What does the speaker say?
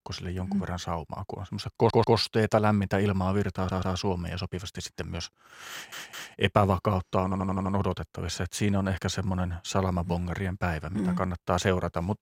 jonkun verran saumaa, kun on semmoista kosteita, lämmintä ilmaa virtaa Suomeen ja sopivasti sitten myös epävakautta on odotettavissa. Että siinä on ehkä semmoinen salamabongarien päivä, mitä kannattaa seurata.